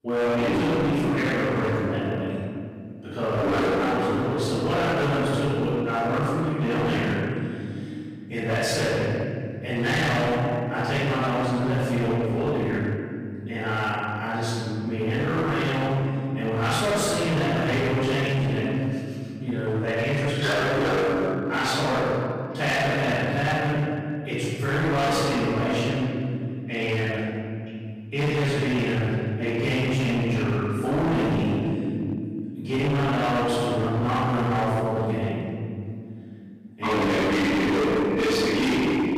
Well, mm-hmm. it took me forever to break them that way because right. I was literally, so what i done is took what I learned from you down there. In that setting, and now I take my dogs into that field full of deer, and I, I just meander around, and when I start seeing that behavioral change and that, you know, that interest in yep, that over, yep. I start tapping, tapping, tapping. It's very light sure. stimulation, and it has been a game changer for me, getting my dogs to run, not run off wanted game. Oh man, you, you, it, it's the